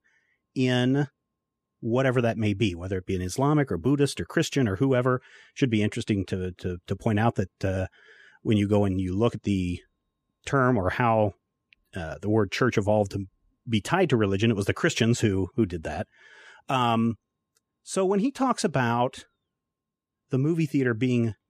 in Whatever that may be, whether it be an Islamic or Buddhist or Christian or whoever, should be interesting to, to, to point out that uh, when you go and you look at the term or how uh, the word church evolved to be tied to religion, it was the Christians who, who did that. Um, so when he talks about the movie theater being